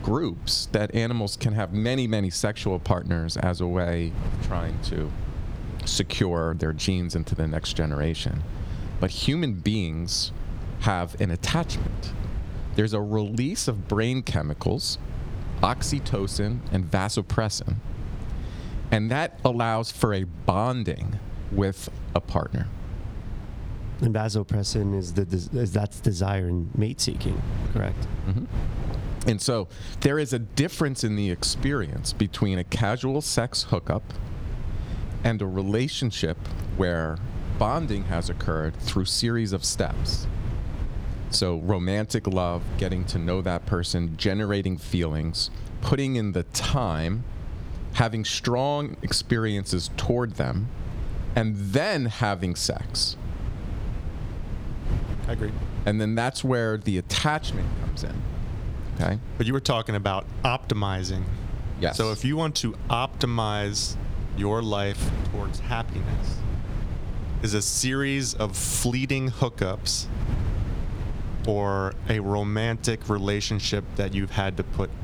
groups that animals can have many, many sexual partners as a way of trying to secure their genes into the next generation. But human beings have an attachment. There's a release of brain chemicals, oxytocin and vasopressin, and that allows for a bonding with a partner, and vasopressin is the des- is that desire and mate seeking, mm-hmm. correct? Mm-hmm. And so there is a difference in the experience between a casual sex hookup and a relationship where bonding has occurred through series of steps. So romantic love, getting to know that person, generating feelings, putting in the time, having strong experiences toward them. And then having sex. I agree. And then that's where the attachment comes in. Okay. But you were talking about optimizing. Yes. So if you want to optimize your life towards happiness, is a series of fleeting hookups or a romantic relationship that you've had to put